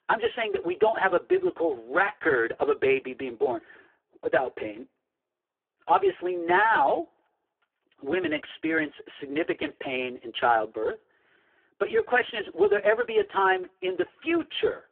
I'm just saying that we don't have a biblical record of a baby being born without pain. Obviously, now women experience significant pain in childbirth. But your question is will there ever be a time in the future?